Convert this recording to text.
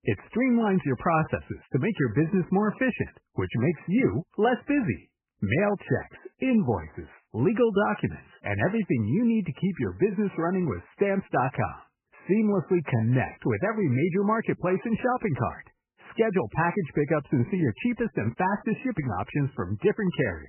It streamlines your processes to make your business more efficient, which makes you less busy. Mail checks, invoices, legal documents, and everything you need to keep your business running with Stamps.com seamlessly connect with every major marketplace and shopping cart. Schedule package pickups and see your cheapest and fastest shipping options from different